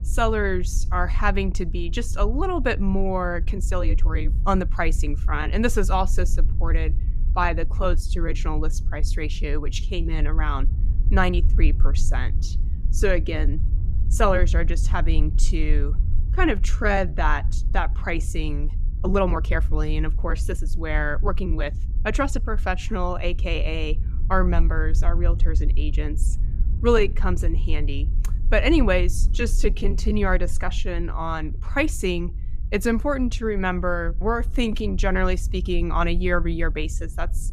sellers are having to be just a little bit more conciliatory on the pricing front. And this is also supported by the close to original list price ratio, which came in around 93%. So again, sellers are just having to kind of tread that, that pricing. A little more carefully. And of course, this is where working with a trusted professional, AKA our members, our realtors and agents, really comes in handy. But, anyways, just to continue our discussion on pricing, it's important to remember we're thinking, generally speaking, on a year over year basis. That's